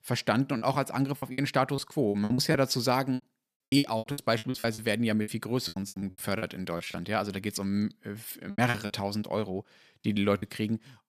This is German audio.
verstanden und auch als Angriff auf ihren Status quo. Man muss ja dazu sagen, E-Autos beispielsweise werden ja mit viel größeren Summen gefördert in Deutschland. Ja? Also da geht es um mehrere tausend Euro, die die Leute kriegen.